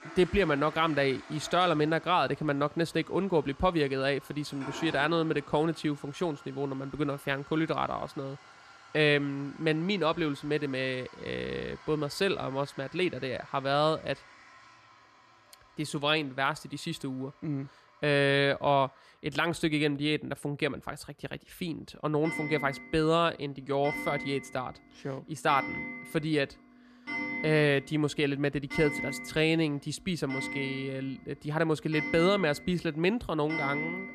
det bliver man nok ramt af i større eller mindre grad. Det kan man nok næsten ikke undgå at blive påvirket af, fordi som du siger, der er noget med det kognitive funktionsniveau, når man begynder at fjerne kulhydrater og sådan noget. Øhm, men min oplevelse med det med øh, både mig selv og også med atleter, det har været, at det er suverænt værst i de sidste uger. Mm. Uh, og et langt stykke igennem diæten, der fungerer man faktisk rigtig, rigtig fint. Og nogle fungerer faktisk bedre, end de gjorde før diætstart sure. i starten. Fordi at uh, de måske er måske lidt mere dedikeret til deres træning, de spiser måske, uh, de har det måske lidt bedre med at spise lidt mindre nogle gange,